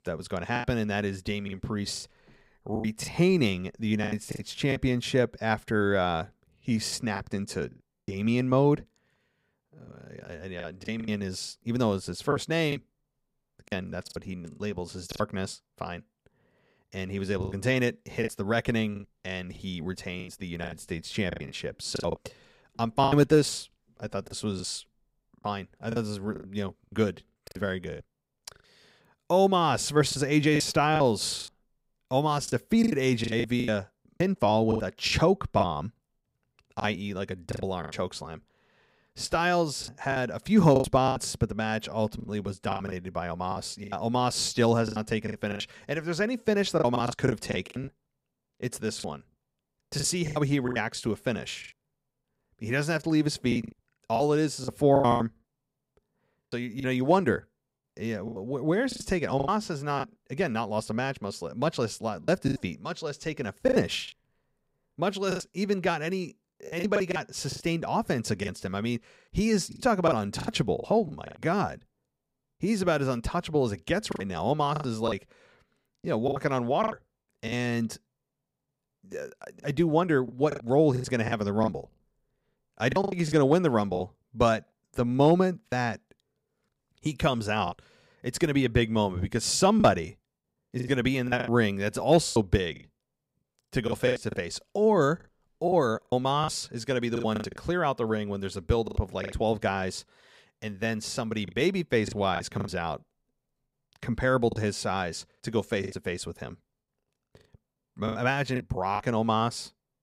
that was going to happen, and that is Damian Priest retaining the United States Championship after uh, he snapped into Damian mode. Uh, and, uh, Damian is, even though it's his first name, again that's what he labels his darkness. Fine, and he was able to contain it. Hits the Reckoning, and he retains the United States Championship. So I'm fine with this. I thought this was fine. I thought this was you know good to very good. Omos versus AJ Styles. Omos defeated AJ via pinfall with a choke bomb, i.e. like a double arm choke slam. Styles had a few hope spots, but the match ultimately was dominated by Omos. Yeah, Omos still has not taken a finish, and if there's any finish that Omos could have taken, it's this one. To see how he reacts to a finish. He doesn't have to leave his feet. All it is is a forearm. So, you, you know, you wonder, yeah, wh- where is this taken? Omas has not, again, not lost a match, much less left his feet, much less taken a finish, much less even got any, anybody got sustained offense against him. I mean, he is, you talk about untouchable. Oh my God. He's about as untouchable as it gets right now. Omas is like, you know, walking on water. And I do wonder what role he's going to have in the Rumble. I don't think he's going to win the Rumble, but the moment that he comes out, it's going to be a big moment because somebody is going to be in that ring that's also big to go face to face. Or or Omas is going to be the one to clear out the ring when there's a buildup of like 12 guys and then somebody baby face wise comes out comparable to his size to go face to face with him. Imagine Brock and Omas.